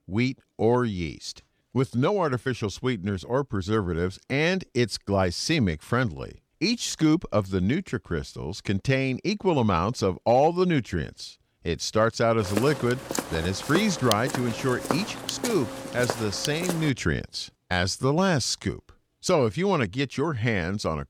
wheat, or yeast, with no artificial sweeteners or preservatives, and it's glycemic friendly. Each scoop of the NutraCrystals contains equal amounts of all the nutrients. It starts out as a liquid. Then is freeze-dried to ensure each scoop has the same nutrients as the last scoop. So if you want to get your hands on a